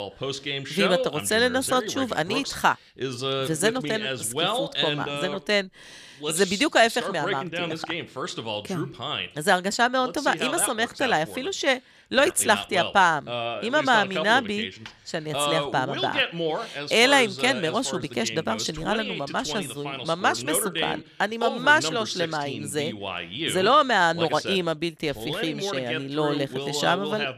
ואם אתה רוצה לנסות שוב, אני איתך. וזה נותן זקיפות קומה. זה נותן, זה בדיוק ההפך מאמרתי לך. כן. זו הרגשה מאוד טובה. אימא סומכת עליי, אפילו שלא הצלחתי הפעם. אימא מאמינה בי שאני אצליח פעם הבאה. אלא אם כן, מראש הוא ביקש דבר שנראה לנו ממש הזוי, ממש מסוכן, אני ממש לא שלמה עם זה. זה לא מהנוראים הבלתי הפיכים שאני לא הולכת לשם, אבל